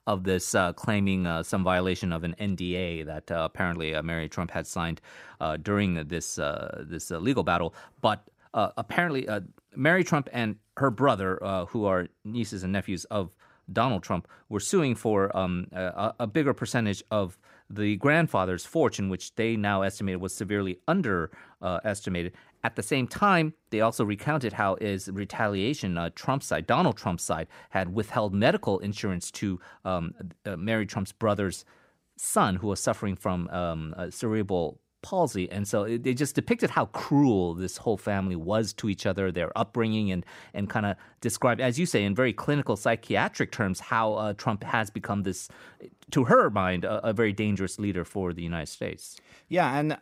of this uh, claiming uh, some violation of an NDA that uh, apparently uh, Mary Trump had signed uh, during this uh, this uh, legal battle but uh, apparently uh, Mary Trump and her brother uh, who are nieces and nephews of donald trump were suing for um, a, a bigger percentage of the grandfather's fortune which they now estimated was severely underestimated uh, at the same time they also recounted how his retaliation uh, trump's side donald trump's side had withheld medical insurance to um, uh, mary trump's brother's son who was suffering from um, uh, cerebral Palsy, and so it, it just depicted how cruel this whole family was to each other. Their upbringing and and kind of described, as you say, in very clinical psychiatric terms, how uh, Trump has become this, to her mind, a, a very dangerous leader for the United States. Yeah, and